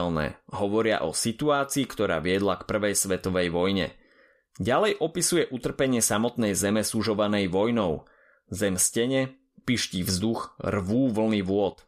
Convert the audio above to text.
hovoria o situácii, ktorá viedla k prvej svetovej vojne. Ďalej opisuje utrpenie samotnej zeme súžovanej vojnou. Zem stene, pišti vzduch, rvú vlny vôd.